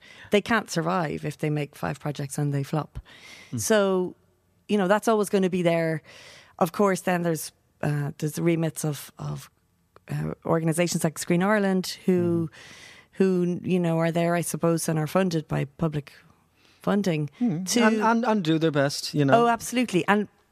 they can 't survive if they make five projects and they flop mm. so you know that 's always going to be there of course then there's uh, there's remits of of uh, organisations like Screen Ireland, who mm. who you know are there, I suppose, and are funded by public funding mm. to and, and, and do their best, you know. Oh, absolutely! And